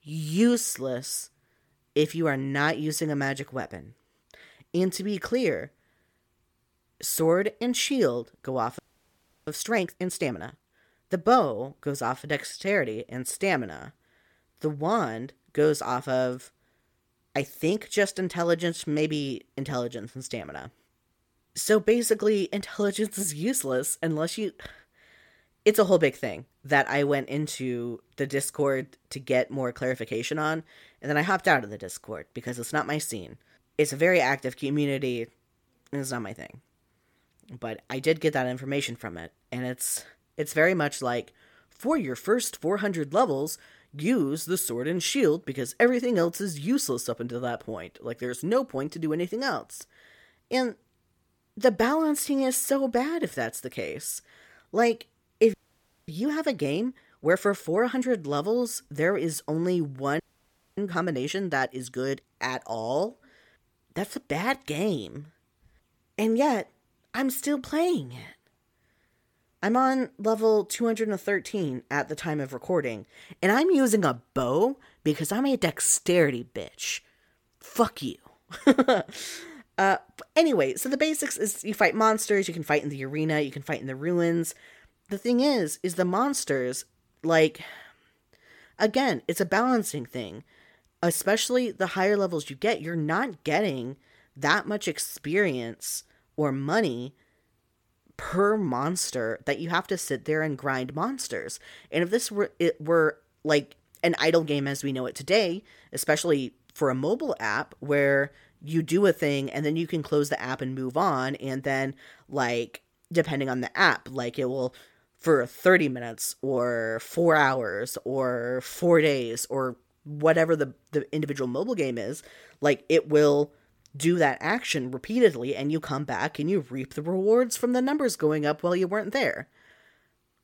useless if you are not using a magic weapon and to be clear Sword and shield go off of strength and stamina. The bow goes off of dexterity and stamina. The wand goes off of, I think, just intelligence, maybe intelligence and stamina. So basically, intelligence is useless unless you. It's a whole big thing that I went into the Discord to get more clarification on, and then I hopped out of the Discord because it's not my scene. It's a very active community, and it's not my thing. But I did get that information from it. And it's, it's very much like for your first 400 levels, use the sword and shield because everything else is useless up until that point. Like, there's no point to do anything else. And the balancing is so bad if that's the case. Like, if you have a game where for 400 levels there is only one combination that is good at all, that's a bad game. And yet, I'm still playing it. I'm on level 213 at the time of recording, and I'm using a bow because I'm a dexterity bitch. Fuck you. uh, anyway, so the basics is you fight monsters, you can fight in the arena, you can fight in the ruins. The thing is is the monsters, like, again, it's a balancing thing, especially the higher levels you get, you're not getting that much experience. Or money per monster that you have to sit there and grind monsters. And if this were it were like an idle game as we know it today, especially for a mobile app where you do a thing and then you can close the app and move on, and then like depending on the app, like it will for thirty minutes or four hours or four days or whatever the the individual mobile game is, like it will do that action repeatedly and you come back and you reap the rewards from the numbers going up while you weren't there